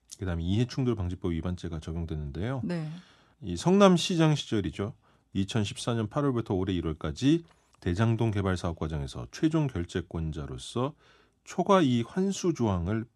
그다음에 이해충돌방지법 위반죄가 적용됐는데요 네. 이 성남시장 시절이죠 (2014년 8월부터) 올해 (1월까지) 대장동 개발사업 과정에서 최종 결재권자로서 초과 이익 환수 조항을